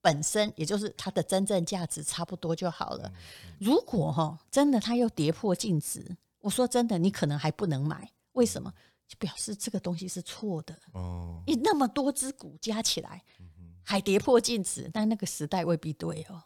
本身，也就是它的真正价值差不多就好了。如果哈真的它又跌破净值，我说真的，你可能还不能买。为什么？就表示这个东西是错的哦。你、嗯、那么多只股加起来，嗯、还跌破净值，但那个时代未必对哦。嗯,哼嗯